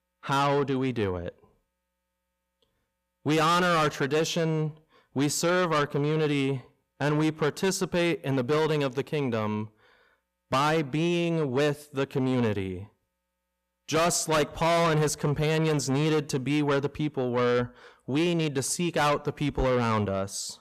how do we do it? We honor our tradition, we serve our community, and we participate in the building of the kingdom by being with the community. Just like Paul and his companions needed to be where the people were, we need to seek out the people around us.